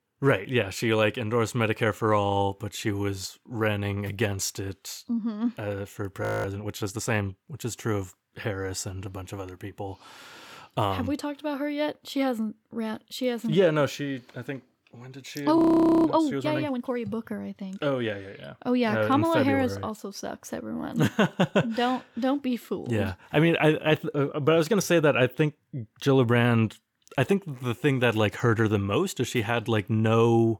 right? Yeah, she like endorsed Medicare for all, but she was running against it mm-hmm. uh, for president, which is the same, which is true of Harris and a bunch of other people. Um, Have we talked about her yet? She hasn't ran. She hasn't. Yeah, no. She. I think. When did she? Oh, oh, she was yeah, running? yeah. When Cory Booker, I think. Oh yeah, yeah, yeah. Oh yeah, uh, Kamala Harris also sucks. Everyone, don't don't be fooled. Yeah, I mean, I, I, th- uh, but I was gonna say that I think Gillibrand. I think the thing that like hurt her the most is she had like no,